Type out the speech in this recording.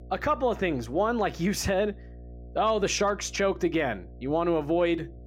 a couple of things one like you said oh the sharks choked again you want to avoid